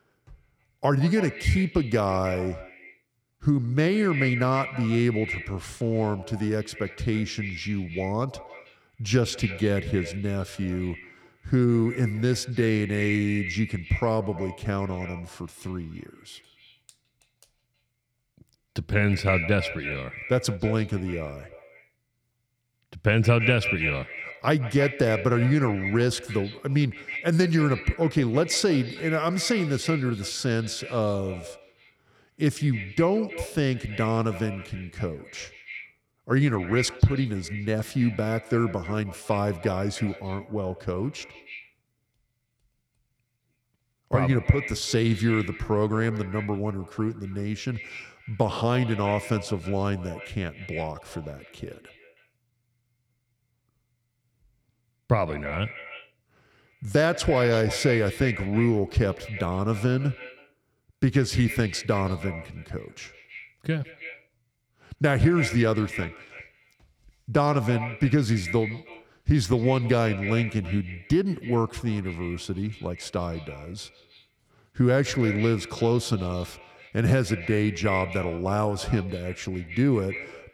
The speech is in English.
are you going to keep a guy who may or may not be able to perform to the expectations you want just to get his nephew who in this day and age you can probably count on him for 3 years Depends how desperate you are. That's a blink of the eye. Depends how desperate you are. I get that, but are you going to risk the? I mean, and then you're in a. Okay, let's say, and I'm saying this under the sense of if you don't think Donovan can coach, are you going to risk putting his nephew back there behind five guys who aren't well coached? Wow. Are you going to put the savior of the program, the number one recruit in the nation? behind an offensive line that can't block for that kid. Probably not. That's why I say I think Rule kept Donovan because he thinks Donovan can coach. Okay. Now here's the other thing. Donovan because he's the he's the one guy in Lincoln who didn't work for the university like Sty does, who actually lives close enough and has a day job that allows him to actually do it.